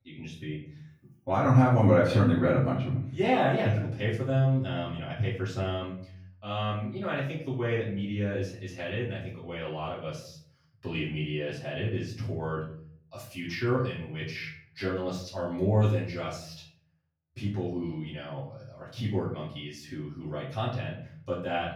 You can just be. Well, I don't have one, but I've certainly read a bunch of them. Yeah, yeah, and yeah. people pay for them. Um, You know, I pay for some. um, You know, and I think the way that media is is headed, and I think the way a lot of us believe media is headed, is toward a future in which journalists are more than just people who you know are keyboard monkeys who who write content, but that.